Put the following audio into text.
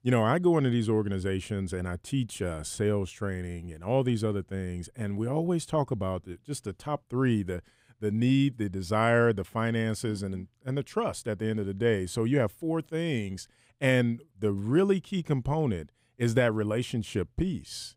you know, I go into these organizations and I teach uh, sales training and all these other things. And we always talk about the, just the top three, the, the need, the desire, the finances, and, and the trust at the end of the day. So you have four things and the really key component is that relationship piece.